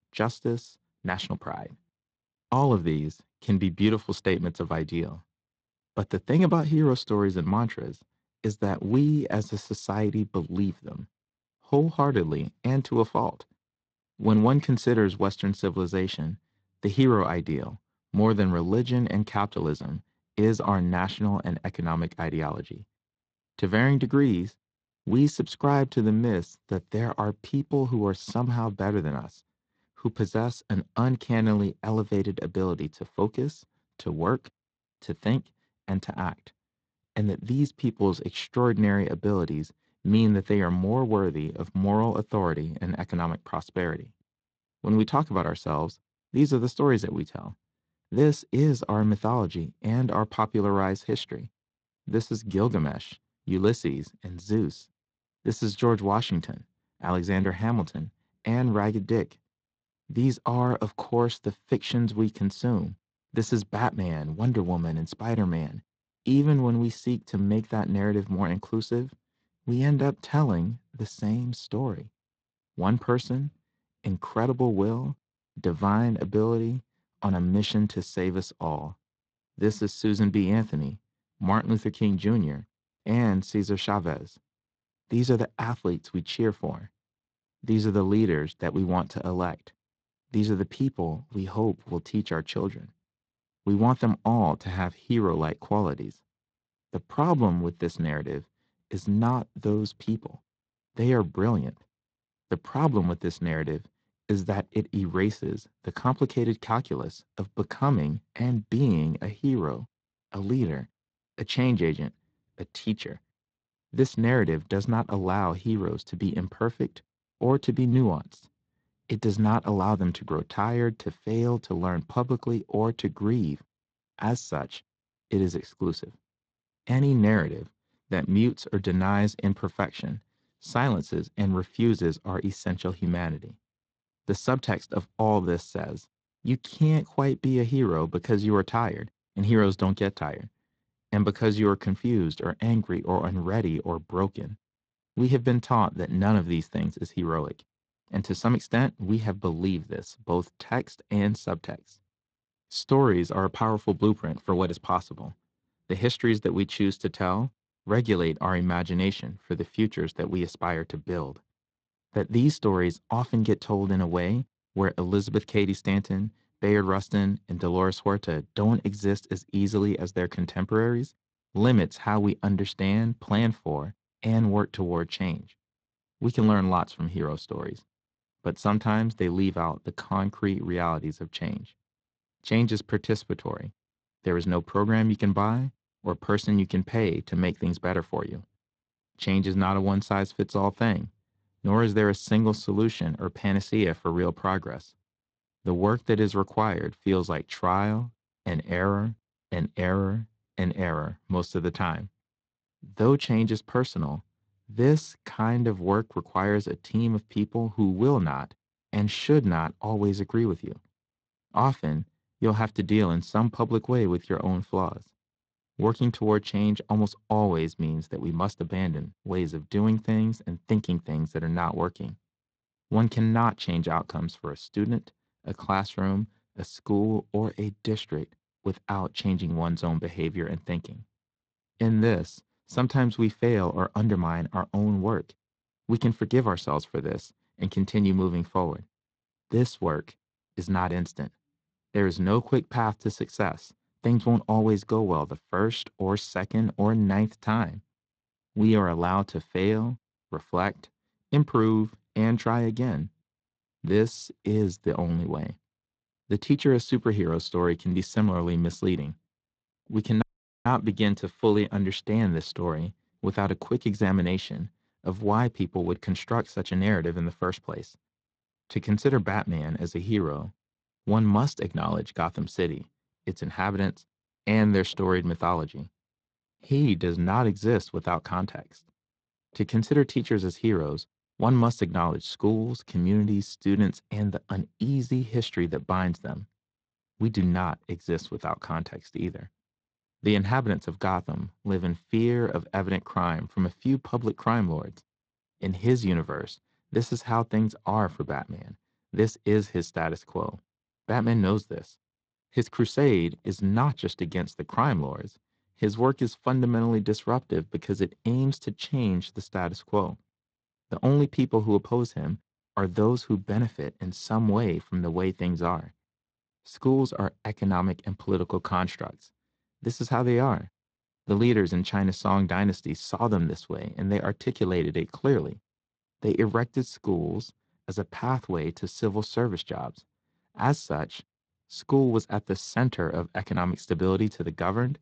justice, national pride. All of these can be beautiful statements of ideal. But the thing about hero stories and mantras is that we as a society believe them, wholeheartedly and to a fault. When one considers Western civilization, the hero ideal, more than religion and capitalism, is our national and economic ideology to varying degrees we subscribe to the myth that there are people who are somehow better than us who possess an uncannily elevated ability to focus to work to think and to act and that these people's extraordinary abilities mean that they are more worthy of moral authority and economic prosperity when we talk about ourselves these are the stories that we tell this is our mythology and our popularized history this is gilgamesh Ulysses and Zeus. This is George Washington, Alexander Hamilton, and Ragged Dick. These are, of course, the fictions we consume. This is Batman, Wonder Woman, and Spider Man. Even when we seek to make that narrative more inclusive, we end up telling the same story. One person, incredible will, divine ability, on a mission to save us all. This is Susan B. Anthony, Martin Luther King Jr., and Cesar Chavez. These are the athletes we cheer for. These are the leaders that we want to elect. These are the people we hope will teach our children. We want them all to have hero like qualities. The problem with this narrative is not those people, they are brilliant. The problem with this narrative is that it erases the complicated calculus of becoming and being a hero, a leader, a change agent. A teacher. This narrative does not allow heroes to be imperfect or to be nuanced. It does not allow them to grow tired, to fail, to learn publicly, or to grieve. As such, it is exclusive. Any narrative that mutes or denies imperfection silences and refuses our essential humanity. The subtext of all this says you can't quite be a hero because you are tired, and heroes don't get tired. And because you are confused or angry or unready or broken. We have been taught that none of these things is heroic, and to some extent we have believed this, both text and subtext. Stories are a powerful blueprint for what is possible. The histories that we choose to tell regulate our imagination for the futures that we aspire to build. That these stories often get told in a way where Elizabeth Cady Stanton. Bayard Rustin and Dolores Huerta don't exist as easily as their contemporaries, limits how we understand, plan for, and work toward change. We can learn lots from hero stories, but sometimes they leave out the concrete realities of change. Change is participatory. There is no program you can buy or person you can pay to make things better for you. Change is not a one size fits all thing, nor is there a single solution or panacea for real progress. The work that is required feels like trial and error and error and error most of the time. Though change is personal, this kind of work requires a team of people who will not and should not always agree with you. Often, you'll have to deal in some public way with your own flaws. Working toward change almost always means that we must abandon ways of doing things and thinking things that are not working. One cannot change outcomes for a student. A classroom, a school, or a district without changing one's own behavior and thinking. In this, sometimes we fail or undermine our own work. We can forgive ourselves for this and continue moving forward. This work is not instant. There is no quick path to success. Things won't always go well the first, or second, or ninth time. We are allowed to fail, reflect, improve, and try again. This is the only way. The teacher as superhero story can be similarly misleading. We cannot begin to fully understand this story without a quick examination of why people would construct such a narrative in the first place. To consider Batman as a hero, one must acknowledge Gotham City, its inhabitants, and their storied mythology. He does not exist without context. To consider teachers as heroes, one must acknowledge schools, communities, students, and the uneasy history that binds them. We do not exist without context either. The inhabitants of Gotham live in fear of evident crime from a few public crime lords. In his universe, this is how things are for Batman. This is his status quo. Batman knows this. His crusade is not just against the crime lords, his work is fundamentally disruptive because it aims to change the status quo. The only people who oppose him are those who benefit in some way from the way things are. Schools are economic and political constructs. This is how they are. The leaders in China's Song dynasty saw them this way, and they articulated it clearly. They erected schools as a pathway to civil service jobs. As such, school was at the center of economic stability to the governed